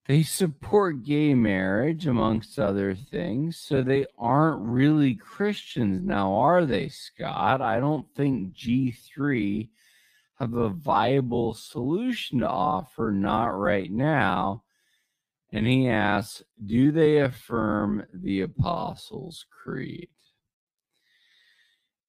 They support gay marriage, amongst other things. So they aren't really Christians now, are they, Scott? I don't think G3 have a viable solution to offer, not right now. And he asks, Do they affirm the Apostles' Creed?